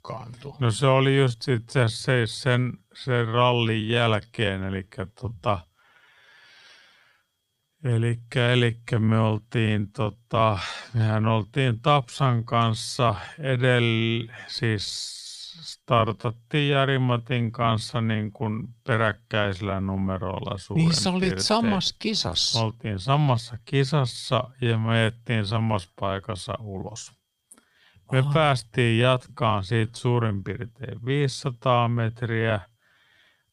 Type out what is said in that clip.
No se oli just itse asiassa sen, sen rallin jälkeen, eli tota. Eli me oltiin, tota, mehän oltiin Tapsan kanssa edell, siis startattiin Jarimatin kanssa niin kuin peräkkäisillä numeroilla suurin Niin oli samassa kisassa. Me oltiin samassa kisassa ja me jättiin samassa paikassa ulos. Me oh. päästiin jatkaan siitä suurin piirtein 500 metriä,